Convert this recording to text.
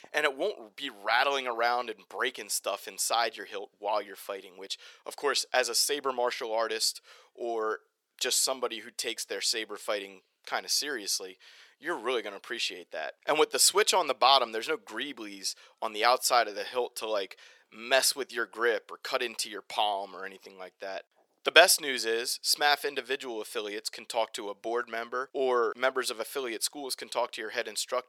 and it won't be rattling around and breaking stuff inside your hilt while you're fighting which of course as a saber martial artist or just somebody who takes their saber fighting kind of seriously you're really going to appreciate that and with the switch on the bottom there's no greeblies on the outside of the hilt to like mess with your grip or cut into your palm or anything like that the best news is smaf individual affiliates can talk to a board member or members of affiliate schools can talk to your head